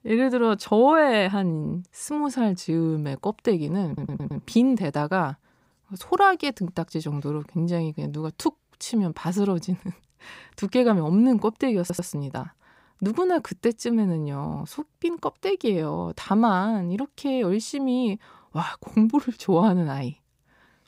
예를 들어 저의 한 스무 살 즈음의 껍데기는 빈 대다가 소라게 등딱지 정도로 굉장히 그냥 누가 툭 치면 바스러지는 두께감이 없는 껍데기였습니다. 누구나 그때쯤에는요 속빈 껍데기예요. 다만 이렇게 열심히 와 공부를 좋아하는 아이,